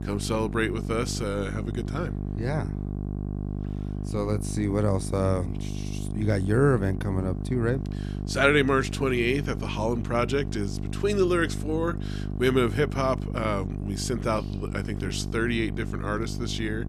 come celebrate with us uh, have a good time yeah so let's see what else uh, you got your event coming up too right saturday march 28th at the holland project is between the lyrics for women of hip hop um, we sent out i think there's 38 different artists this year